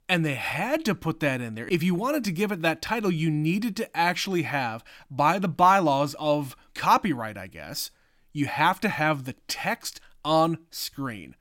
and they had to put that in there if you wanted to give it that title you needed to actually have by the bylaws of copyright i guess you have to have the text on screen